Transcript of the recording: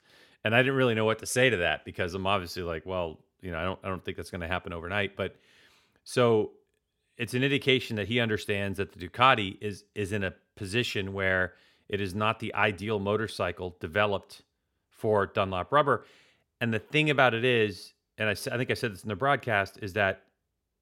and I didn't really know what to say to that because I'm obviously like, well, you know, I don't I don't think that's going to happen overnight, but so. It's an indication that he understands that the Ducati is is in a position where it is not the ideal motorcycle developed for Dunlop rubber. And the thing about it is, and I, I think I said this in the broadcast, is that